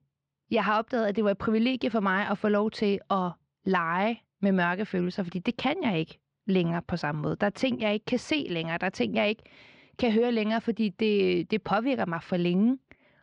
jeg har opdaget, at det var et privilegie for mig at få lov til at lege med mørke følelser, fordi det kan jeg ikke længere på samme måde. Der er ting, jeg ikke kan se længere. Der er ting, jeg ikke kan høre længere, fordi det, det påvirker mig for længe.